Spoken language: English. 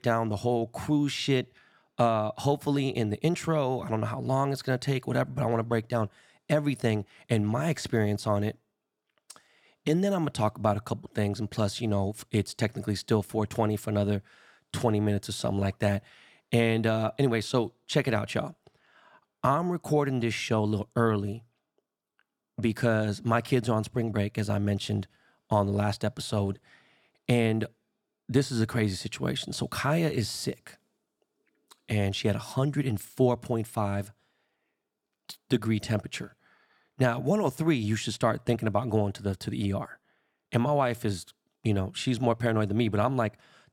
down the whole cruise shit uh, hopefully in the intro i don't know how long it's gonna take whatever but i wanna break down everything and my experience on it and then i'm gonna talk about a couple things and plus you know it's technically still 420 for another 20 minutes or something like that and uh, anyway so check it out y'all i'm recording this show a little early because my kids are on spring break as i mentioned on the last episode and this is a crazy situation so kaya is sick and she had 104.5 degree temperature now at 103 you should start thinking about going to the to the er and my wife is you know she's more paranoid than me but i'm like